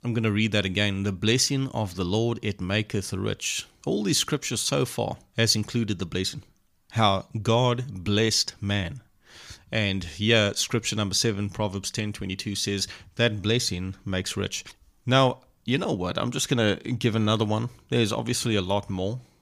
i'm going to read that again the blessing of the lord it maketh rich all these scriptures so far has included the blessing how god blessed man and yeah scripture number seven proverbs 10 22 says that blessing makes rich now you know what i'm just going to give another one there's obviously a lot more